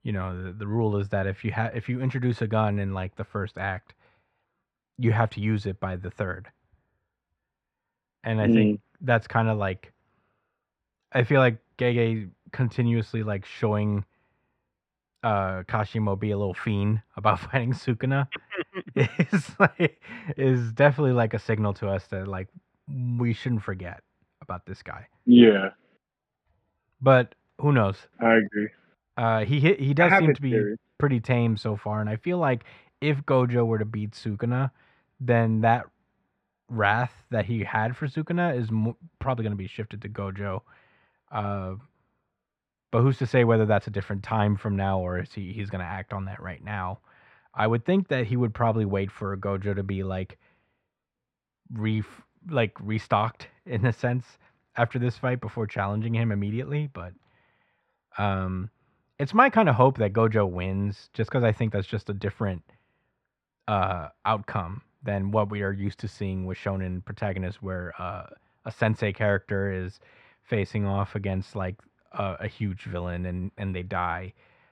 you know, the, the rule is that if you ha- if you introduce a gun in like the first act, you have to use it by the third. And I mm-hmm. think that's kind of like, I feel like Gege continuously like showing uh, Kashimo be a little fiend about fighting Sukuna is, like, is definitely like a signal to us that like we shouldn't forget about this guy. Yeah. But who knows? I agree. Uh, he he does seem to be scary. pretty tame so far, and I feel like if Gojo were to beat Sukuna, then that wrath that he had for Sukuna is mo- probably going to be shifted to Gojo. Uh, but who's to say whether that's a different time from now or is he he's going to act on that right now? I would think that he would probably wait for a Gojo to be like re like restocked in a sense. After this fight, before challenging him immediately, but um, it's my kind of hope that Gojo wins, just because I think that's just a different uh, outcome than what we are used to seeing with Shonen protagonists, where uh, a sensei character is facing off against like a, a huge villain and and they die.